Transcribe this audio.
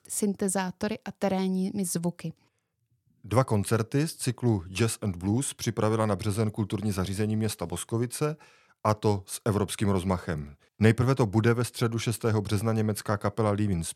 syntezátory a terénními zvuky. Dva koncerty z cyklu Jazz and Blues připravila na březen kulturní zařízení města Boskovice a to s evropským rozmachem. Nejprve to bude ve středu 6. března německá kapela Living